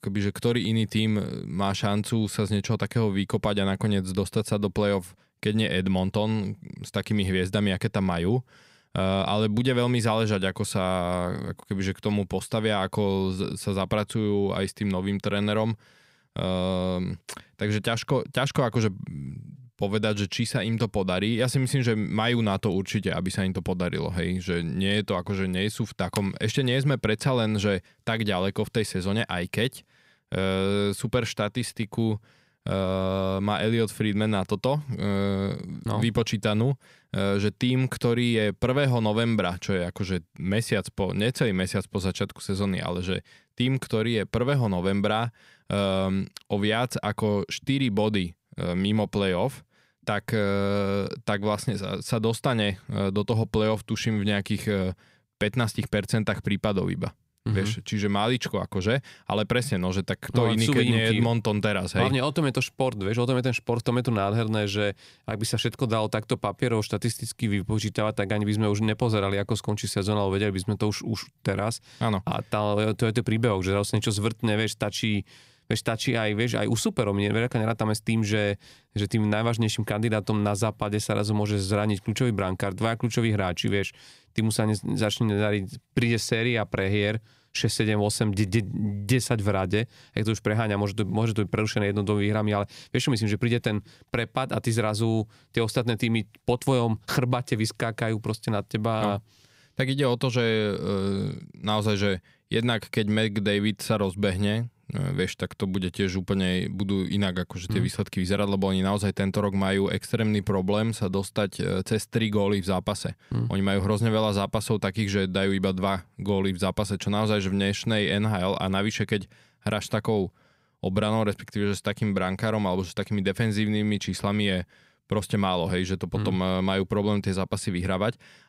keby, že ktorý iný tím má šancu sa z niečoho takého vykopať a nakoniec dostať sa do playoff, keď nie Edmonton s takými hviezdami, aké tam majú. Uh, ale bude veľmi záležať, ako sa ako k tomu postavia, ako z, sa zapracujú aj s tým novým trénerom. Uh, takže ťažko ťažko akože povedať, že či sa im to podarí. Ja si myslím, že majú na to určite, aby sa im to podarilo. Hej. Že nie je to ako nie sú v takom. Ešte nie sme predsa len, že tak ďaleko v tej sezóne, aj keď. Uh, super štatistiku. Uh, má Elliot Friedman na toto uh, no. vypočítanú, uh, že tým, ktorý je 1. novembra, čo je akože mesiac po, necelý mesiac po začiatku sezóny, ale že tým, ktorý je 1. novembra um, o viac ako 4 body uh, mimo playoff, off tak, uh, tak vlastne sa dostane do toho playoff tuším, v nejakých uh, 15% prípadov iba. Uh-huh. Vieš, čiže maličko akože, ale presne, no, že tak to no, nie je Edmonton teraz. Hej. Hlavne o tom je to šport, vieš, o tom je ten šport, to je to nádherné, že ak by sa všetko dalo takto papierov štatisticky vypočítavať, tak ani by sme už nepozerali, ako skončí sezóna, ale vedeli by sme to už, už teraz. Ano. A tá, to je to príbeh, že zase niečo zvrtne, vieš, stačí Veš stačí aj, vieš, aj u superom, nie, veľká nerátame s tým, že, že tým najvážnejším kandidátom na západe sa razu môže zraniť kľúčový brankár, dva kľúčoví hráči, vieš, ty mu sa ne, začne nedariť, príde séria prehier, 6, 7, 8, 10 v rade, a keď to už preháňa, môže to, môže to byť prerušené jednotlivými hrami, ale vieš čo, myslím, že príde ten prepad a ty zrazu tie ostatné týmy po tvojom chrbate vyskákajú proste nad teba. No. A... Tak ide o to, že naozaj, že jednak keď Meg David sa rozbehne, Vieš, tak to bude tiež úplne budú inak akože tie mm. výsledky vyzerat, lebo oni naozaj tento rok majú extrémny problém sa dostať cez 3 góly v zápase. Mm. Oni majú hrozne veľa zápasov, takých, že dajú iba 2 góly v zápase, čo naozaj že v dnešnej NHL. A navyše, keď hráš obranou, respektíve že s takým brankárom alebo že s takými defenzívnymi číslami je proste málo. Hej, že to potom mm. majú problém tie zápasy vyhrávať,